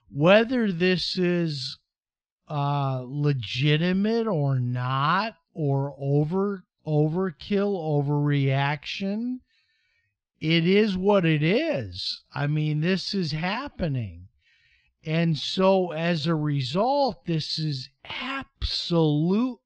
whether this is uh, legitimate or not, or over overkill, overreaction, it is what it is. I mean, this is happening, and so as a result, this is